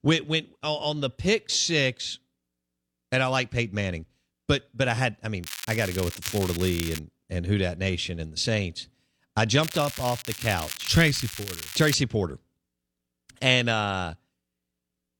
when, when on the pick six, and I like Peyton Manning, but but I had I mean I got to go with the Florida Lee and and who that nation and the Saints i jumped up off the couch tracy porter tracy porter and uh,